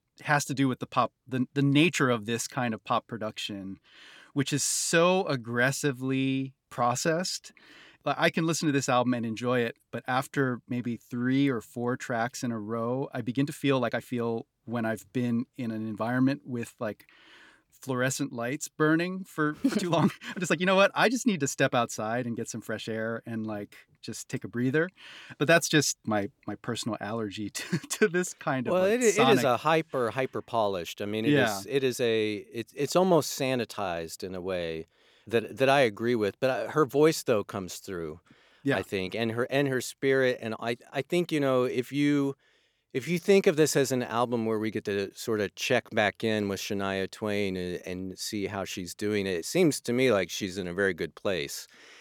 has to do with the pop, the the nature of this kind of pop production, which is so aggressively processed i can listen to this album and enjoy it but after maybe three or four tracks in a row i begin to feel like i feel when i've been in an environment with like fluorescent lights burning for, for too long i'm just like you know what i just need to step outside and get some fresh air and like just take a breather but that's just my, my personal allergy to, to this kind of well like, it, sonic... it is a hyper hyper polished i mean it yeah. is it is a it's it's almost sanitized in a way that, that I agree with, but uh, her voice though comes through, yeah. I think, and her and her spirit, and I I think you know if you if you think of this as an album where we get to sort of check back in with Shania Twain and, and see how she's doing, it seems to me like she's in a very good place,